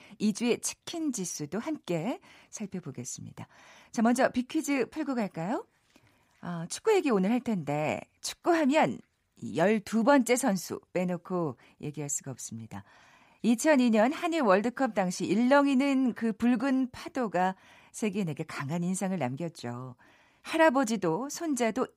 2주의 치킨 지수도 함께 살펴보겠습니다. 자, 먼저 빅퀴즈 풀고 갈까요? 어, 축구 얘기 오늘 할 텐데, 축구하면 12번째 선수 빼놓고 얘기할 수가 없습니다. 2002년 한일 월드컵 당시 일렁이는 그 붉은 파도가 세계인에게 강한 인상을 남겼죠. 할아버지도 손자도